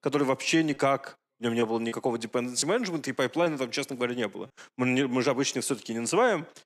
который вообще никак, в нем не было никакого dependency management, и пайплайна там, честно говоря, не было. Мы, мы же обычно все-таки не называем